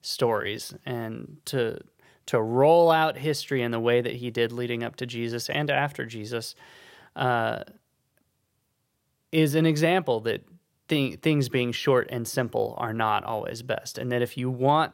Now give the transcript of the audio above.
stories and to, to roll out history in the way that He did leading up to Jesus and after Jesus uh, is an example that th- things being short and simple are not always best. And that if you want